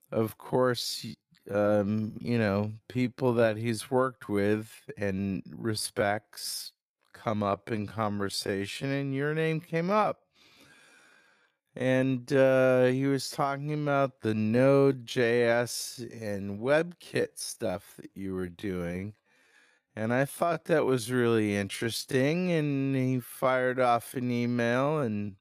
Of course, um, you know people that he's worked with and respects come up in conversation, and your name came up, and uh, he was talking about the Node.js and WebKit stuff that you were doing, and I thought that was really interesting. And he fired off an email, and